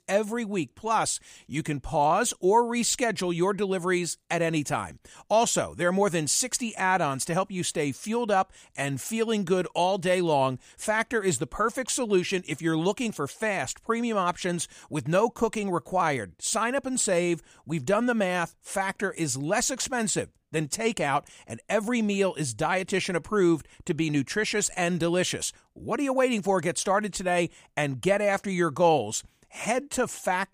every week. Plus, you can pause or reschedule your deliveries at any time. Also, there are more than 60 add ons to help you stay fueled up and feeling good all day long. Factor is the perfect solution if you're looking for fast, premium options with no cooking required. Sign up and save. We've done the math. Factor is less expensive then take out and every meal is dietitian approved to be nutritious and delicious what are you waiting for get started today and get after your goals head to